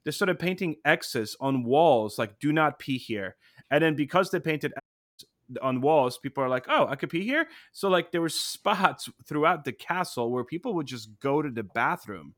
they of painting X's on walls, like, do not pee here. And then because they painted on walls, people are like, oh, I could pee here. So, like, there were spots throughout the castle where people would just go to the bathroom